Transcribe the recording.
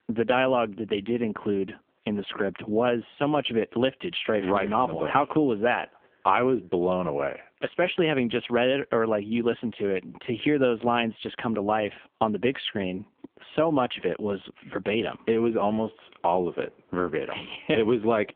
the dialogue that they did include. In the script, was so much of it lifted straight right from, from the novel. How cool was that? I was blown away. Especially having just read it or like you listened to it, to hear those lines just come to life on the big screen, so much of it was verbatim. It was almost all of it. Verbatim. Yeah. It was like,